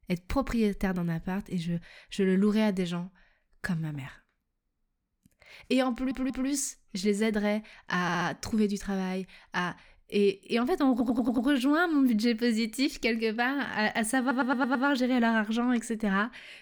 Être propriétaire d'un appart, et je, je le louerai à des gens comme ma mère. Et en plus, je les aiderai à trouver du travail, à, et, et en fait, on rejoint mon budget positif quelque part, à, à savoir gérer leur argent, etc. Et